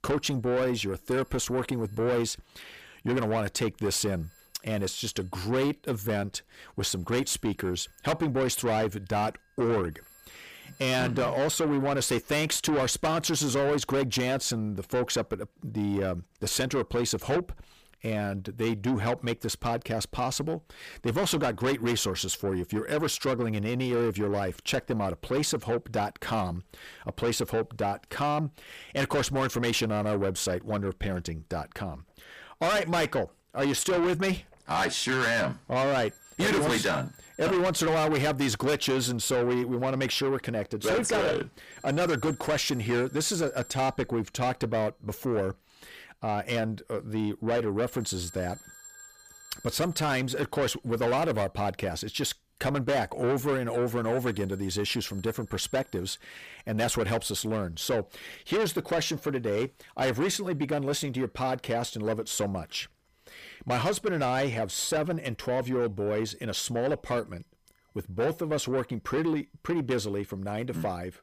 coaching boys you're a therapist working with boys you're going to want to take this in and it's just a great event with some great speakers helpingboysthrive.org and mm-hmm. uh, also we want to say thanks to our sponsors as always Greg Jansen and the folks up at the uh, the center of place of hope and they do help make this podcast possible. They've also got great resources for you. If you're ever struggling in any area of your life, check them out at placeofhope.com. Place and of course, more information on our website, wonderofparenting.com. All right, Michael, are you still with me? I sure am. All right. Beautifully every done. Every huh. once in a while, we have these glitches, and so we, we want to make sure we're connected. So we've got right. a, another good question here. This is a, a topic we've talked about before. Uh, and uh, the writer references that but sometimes of course with a lot of our podcasts it's just coming back over and over and over again to these issues from different perspectives and that's what helps us learn so here's the question for today i have recently begun listening to your podcast and love it so much my husband and i have seven and twelve year old boys in a small apartment with both of us working pretty pretty busily from nine to five